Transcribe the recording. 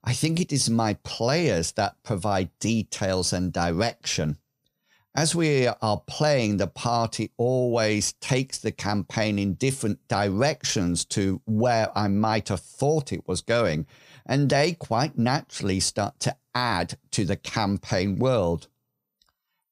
I think it is my players that provide details and direction. As we are playing, the party always takes the campaign in different directions to where I might have thought it was going. And they quite naturally start to add to the campaign world.